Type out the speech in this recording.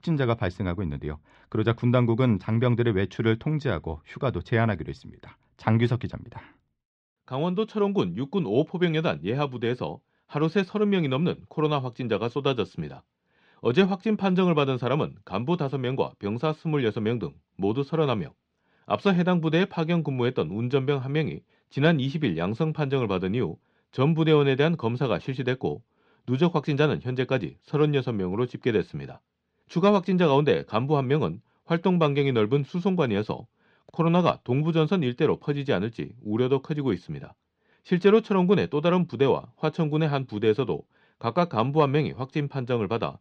발생하고 있는데요. 그러자 군당국은 장병들의 외출을 통제하고 휴가도 제한하기로 했습니다. 장규석 기자입니다. 강원도 철원군 육군 5포병여단 예하부대에서 하루 새 30명이 넘는 코로나 확진자가 쏟아졌습니다. 어제 확진 판정을 받은 사람은 간부 5명과 병사 26명 등 모두 31명. 앞서 해당 부대에 파견 근무했던 운전병 한명이 지난 20일 양성 판정을 받은 이후 전부대원에 대한 검사가 실시됐고 누적 확진자는 현재까지 36명으로 집계됐습니다. 추가 확진자 가운데 간부 한명은 활동 반경이 넓은 수송관이어서 코로나가 동부 전선 일대로 퍼지지 않을지 우려도 커지고 있습니다. 실제로 철원군의 또 다른 부대와 화천군의 한 부대에서도 각각 간부 한 명이 확진 판정을 받아